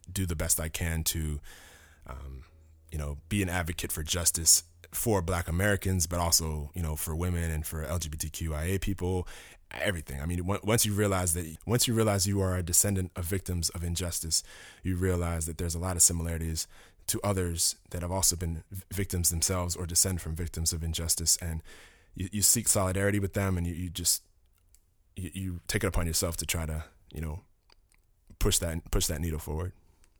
do the best I can to um you know be an advocate for justice for Black Americans, but also you know for women and for LGBTQIA people, everything. I mean, w- once you realize that once you realize you are a descendant of victims of injustice, you realize that there's a lot of similarities. To others that have also been victims themselves, or descend from victims of injustice, and you, you seek solidarity with them, and you, you just you, you take it upon yourself to try to you know push that push that needle forward.